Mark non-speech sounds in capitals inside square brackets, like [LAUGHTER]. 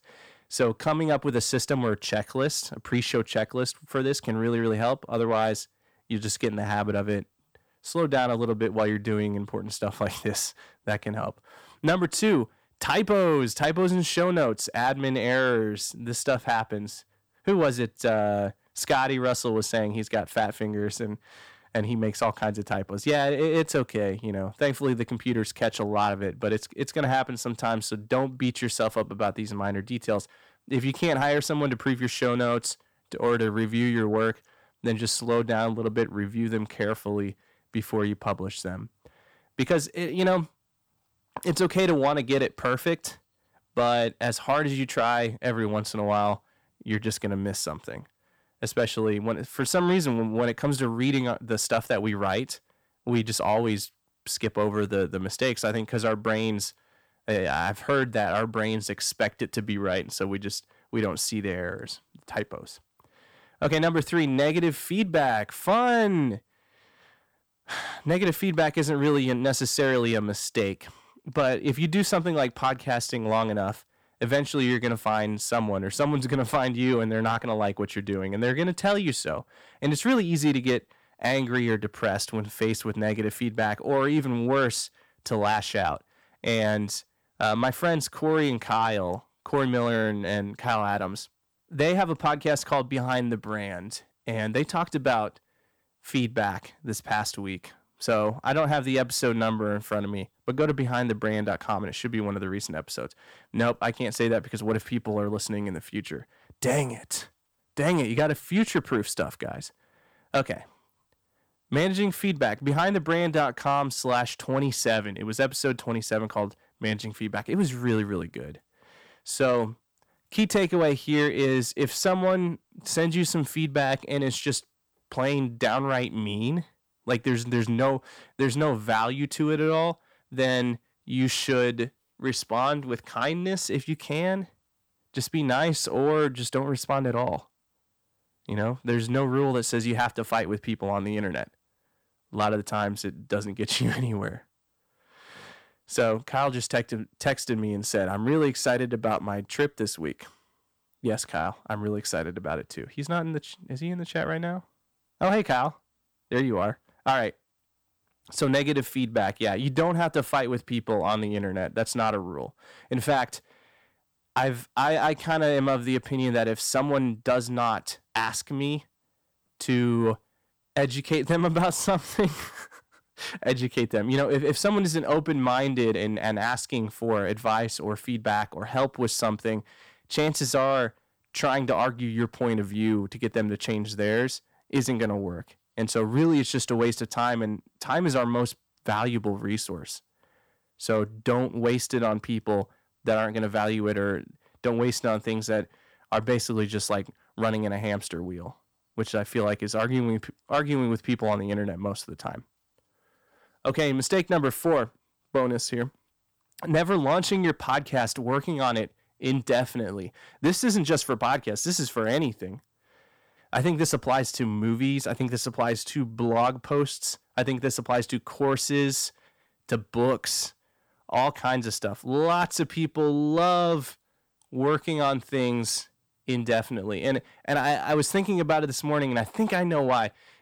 so coming up with a system or a checklist a pre-show checklist for this can really really help otherwise you just get in the habit of it slow down a little bit while you're doing important stuff like this that can help number two typos typos in show notes admin errors this stuff happens who was it uh scotty russell was saying he's got fat fingers and and he makes all kinds of typos yeah it's okay you know thankfully the computers catch a lot of it but it's it's gonna happen sometimes so don't beat yourself up about these minor details if you can't hire someone to proof your show notes or to review your work then just slow down a little bit review them carefully before you publish them because it, you know it's okay to want to get it perfect but as hard as you try every once in a while you're just gonna miss something especially when, for some reason, when it comes to reading the stuff that we write, we just always skip over the, the mistakes. I think because our brains, I've heard that our brains expect it to be right. And so we just, we don't see the typos. Okay, number three, negative feedback. Fun! Negative feedback isn't really necessarily a mistake. But if you do something like podcasting long enough... Eventually, you're going to find someone, or someone's going to find you, and they're not going to like what you're doing, and they're going to tell you so. And it's really easy to get angry or depressed when faced with negative feedback, or even worse, to lash out. And uh, my friends, Corey and Kyle, Corey Miller and, and Kyle Adams, they have a podcast called Behind the Brand, and they talked about feedback this past week. So, I don't have the episode number in front of me, but go to behindthebrand.com and it should be one of the recent episodes. Nope, I can't say that because what if people are listening in the future? Dang it. Dang it. You got to future proof stuff, guys. Okay. Managing feedback behindthebrand.com slash 27. It was episode 27 called Managing Feedback. It was really, really good. So, key takeaway here is if someone sends you some feedback and it's just plain, downright mean, like there's there's no there's no value to it at all then you should respond with kindness if you can just be nice or just don't respond at all you know there's no rule that says you have to fight with people on the internet a lot of the times it doesn't get you anywhere so Kyle just te- texted me and said I'm really excited about my trip this week yes Kyle I'm really excited about it too he's not in the ch- is he in the chat right now oh hey Kyle there you are all right so negative feedback yeah you don't have to fight with people on the internet that's not a rule in fact i've i, I kind of am of the opinion that if someone does not ask me to educate them about something [LAUGHS] educate them you know if, if someone isn't open-minded and and asking for advice or feedback or help with something chances are trying to argue your point of view to get them to change theirs isn't going to work and so, really, it's just a waste of time, and time is our most valuable resource. So, don't waste it on people that aren't going to value it, or don't waste it on things that are basically just like running in a hamster wheel, which I feel like is arguing, arguing with people on the internet most of the time. Okay, mistake number four bonus here never launching your podcast, working on it indefinitely. This isn't just for podcasts, this is for anything. I think this applies to movies. I think this applies to blog posts. I think this applies to courses, to books, all kinds of stuff. Lots of people love working on things indefinitely. And and I, I was thinking about it this morning, and I think I know why.